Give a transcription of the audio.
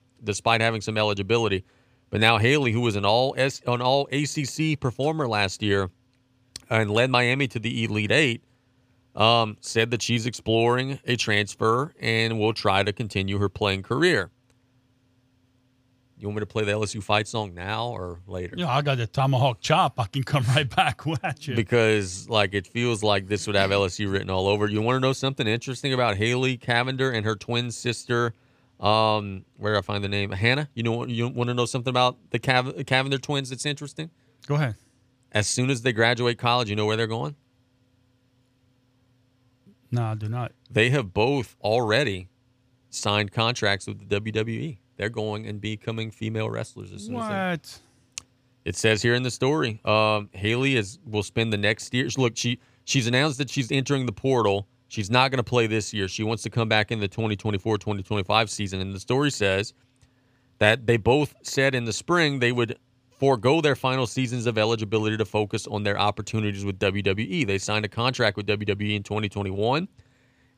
despite having some eligibility. But now, Haley, who was an all, S, an all ACC performer last year and led Miami to the Elite Eight. Um, said that she's exploring a transfer and will try to continue her playing career. You want me to play the LSU fight song now or later? Yeah, I got the tomahawk chop. I can come right back with you because, like, it feels like this would have LSU written all over. You want to know something interesting about Haley Cavender and her twin sister? Um, where I find the name Hannah? You know, you want to know something about the Cav- Cavender twins? That's interesting. Go ahead. As soon as they graduate college, you know where they're going. No, do not they have both already signed contracts with the WWE they're going and becoming female wrestlers as soon What? As well. it says here in the story um Haley is will spend the next year look she she's announced that she's entering the portal she's not going to play this year she wants to come back in the 2024 2025 season and the story says that they both said in the spring they would forego their final seasons of eligibility to focus on their opportunities with WWE. They signed a contract with WWE in 2021.